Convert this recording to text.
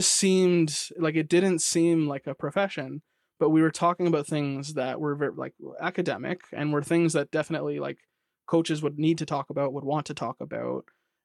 seemed like it didn't seem like a profession but we were talking about things that were very, like academic and were things that definitely like coaches would need to talk about would want to talk about